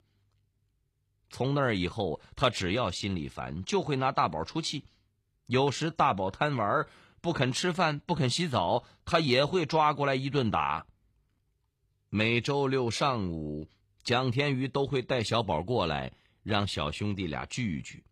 。从那以后，他只要心里烦，就会拿大宝出气。有时大宝贪玩不肯吃饭不肯洗澡，他也会抓过来一顿打。每周六上午，蒋天鱼都会带小宝过来，让小兄弟俩聚一聚